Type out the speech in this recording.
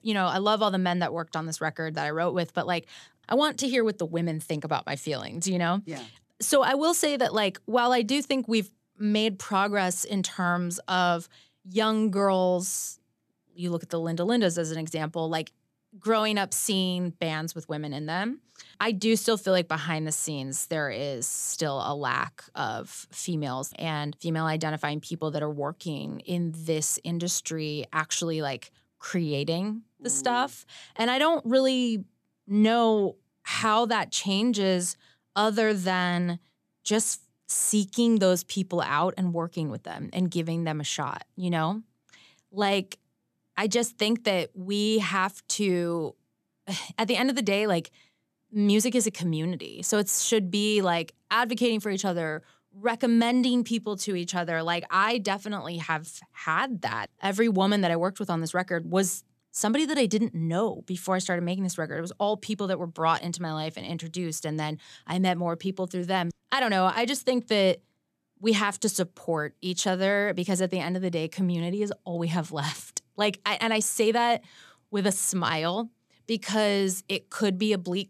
You know, I love all the men that worked on this record that I wrote with, but like I want to hear what the women think about my feelings, you know? Yeah. So I will say that like while I do think we've made progress in terms of young girls, you look at the Linda Lindas as an example, like growing up seeing bands with women in them. I do still feel like behind the scenes, there is still a lack of females and female identifying people that are working in this industry, actually like creating the stuff. And I don't really know how that changes other than just seeking those people out and working with them and giving them a shot, you know? Like, I just think that we have to, at the end of the day, like, Music is a community. So it should be like advocating for each other, recommending people to each other. Like, I definitely have had that. Every woman that I worked with on this record was somebody that I didn't know before I started making this record. It was all people that were brought into my life and introduced. And then I met more people through them. I don't know. I just think that we have to support each other because at the end of the day, community is all we have left. Like, I, and I say that with a smile. Because it could be a bleak